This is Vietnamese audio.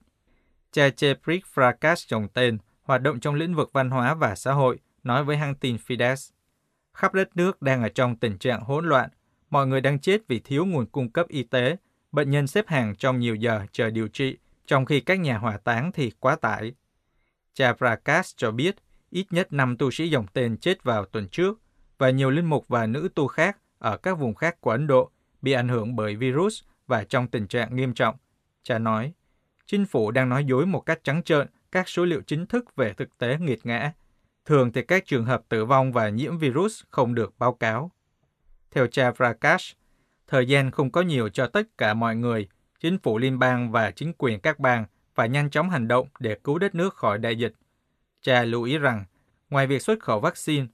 Cha Chebrik chồng tên, hoạt động trong lĩnh vực văn hóa và xã hội, nói với hãng tin Fides: Khắp đất nước đang ở trong tình trạng hỗn loạn. Mọi người đang chết vì thiếu nguồn cung cấp y tế, bệnh nhân xếp hàng trong nhiều giờ chờ điều trị, trong khi các nhà hỏa táng thì quá tải. Cha Prakash cho biết, ít nhất 5 tu sĩ dòng tên chết vào tuần trước, và nhiều linh mục và nữ tu khác ở các vùng khác của Ấn Độ bị ảnh hưởng bởi virus và trong tình trạng nghiêm trọng. Cha nói, chính phủ đang nói dối một cách trắng trợn các số liệu chính thức về thực tế nghiệt ngã. Thường thì các trường hợp tử vong và nhiễm virus không được báo cáo. Theo cha Prakash, Thời gian không có nhiều cho tất cả mọi người. Chính phủ liên bang và chính quyền các bang phải nhanh chóng hành động để cứu đất nước khỏi đại dịch. Cha lưu ý rằng, ngoài việc xuất khẩu vaccine,